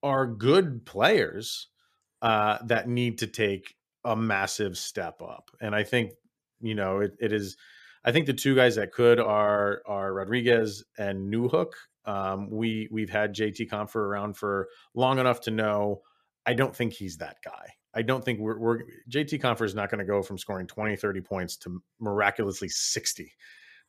are good players uh, that need to take a massive step up and i think you know it, it is i think the two guys that could are, are rodriguez and newhook um we we've had jt Confer around for long enough to know i don't think he's that guy i don't think we're, we're jt Confer is not going to go from scoring 20 30 points to miraculously 60